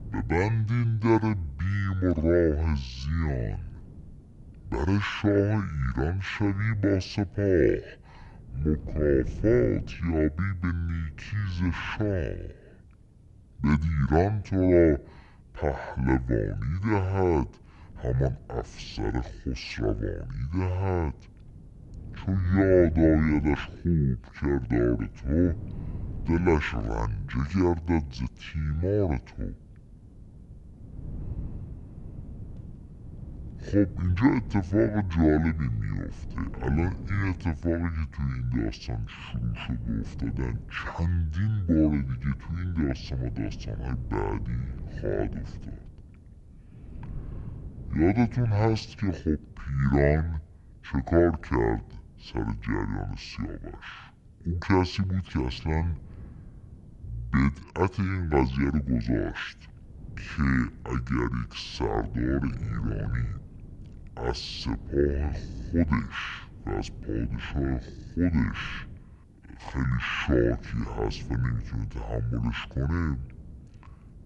ببندین در بیم و راه زیان بر شاه ایران شوی با سپاه مکافات یابی به نیکیز شاه به ایران تو را پهلوانی دهد همان افسر خسروانی دهد چو یاد آیدش خوب کردار تو دلش رنجه گردد ز تیمار تو خب اینجا اتفاق جالبی میفته الان این اتفاقی که تو این داستان شروع شد و افتادن چندین بار دیگه تو این داستان و داستانهای بعدی خواهد افتاد یادتون هست که خب پیران چه کار کرد سر جریان سیاوش او کسی بود که اصلا بدعت این قضیه رو گذاشت که اگر یک سردار ایرانی از سپاه خودش و از پادشاه خودش خیلی شاکی هست و نمیتونه تحملش کنه